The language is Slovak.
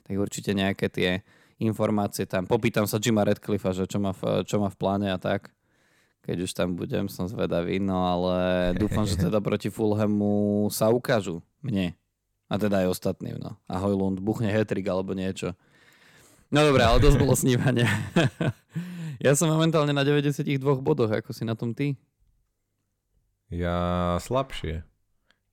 tak určite nejaké tie informácie tam. Popýtam sa Jima Redcliffa, že čo má, v, čo má v pláne a tak. Keď už tam budem, som zvedavý, no ale dúfam, že teda proti Fulhamu sa ukážu mne. A teda aj ostatným, no. Ahoj Lund, buchne hat alebo niečo. No dobré, ale dosť bolo snívania. ja som momentálne na 92 bodoch, ako si na tom ty? Ja slabšie.